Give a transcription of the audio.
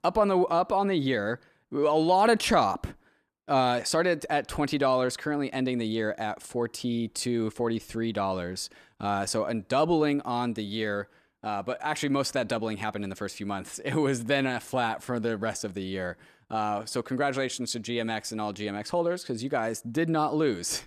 up on the up on the year, a lot of chop. Uh, started at $20, currently ending the year at $42, $43. Uh, so, and doubling on the year. Uh, but actually, most of that doubling happened in the first few months. It was then a flat for the rest of the year. Uh, so, congratulations to GMX and all GMX holders because you guys did not lose in